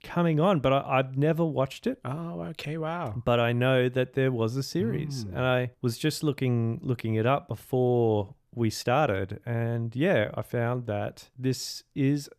coming on, but I, I've never watched it. Oh, okay, wow. But I know that there was a series. Mm. And I was just looking looking it up before we started and yeah i found that this is